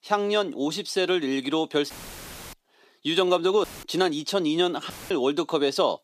향년 50세를 일기로 별세했습니다. 유정 감독은 지난 2002년 한일 월드컵에서